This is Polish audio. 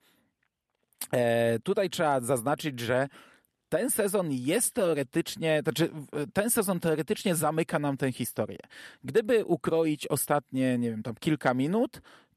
E, tutaj trzeba zaznaczyć, że... Ten sezon jest teoretycznie, ten sezon teoretycznie zamyka nam tę historię. Gdyby ukroić ostatnie, nie wiem, tam kilka minut,